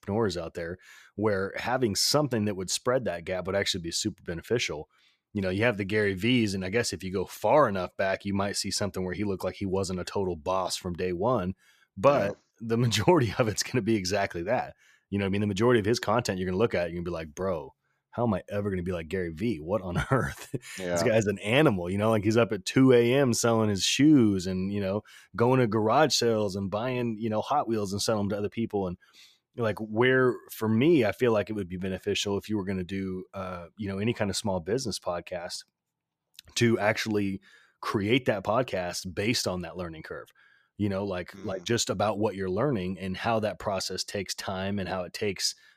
out there where having something that would spread that gap would actually be super beneficial. You know, you have the Gary V's, and I guess if you go far enough back, you might see something where he looked like he wasn't a total boss from day one. But yeah. the majority of it's going to be exactly that. You know, what I mean, the majority of his content you're going to look at, it, you're going to be like, bro, how am I ever going to be like Gary V? What on earth? Yeah. this guy's an animal. You know, like he's up at two a.m. selling his shoes, and you know, going to garage sales and buying, you know, Hot Wheels and selling them to other people and like where for me i feel like it would be beneficial if you were going to do uh, you know any kind of small business podcast to actually create that podcast based on that learning curve you know like mm. like just about what you're learning and how that process takes time and how it takes